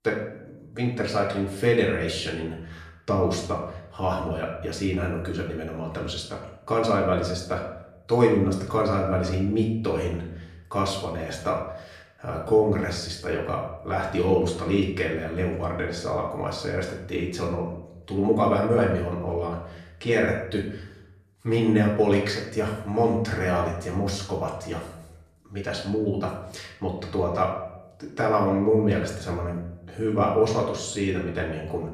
Winter Cycling Federationin taustahahmoja ja siinähän on kyse nimenomaan tämmöisestä kansainvälisestä toiminnasta, kansainvälisiin mittoihin kasvaneesta kongressista, joka lähti Oulusta liikkeelle ja Leuvardenissa Alankomaissa järjestettiin. Itse on tullut mukaan vähän myöhemmin, on, ollaan kierretty. Minneapolikset ja Montrealit ja Moskovat ja mitäs muuta. Mutta tuota, tämä on mun mielestä semmoinen hyvä osoitus siitä, miten niin kuin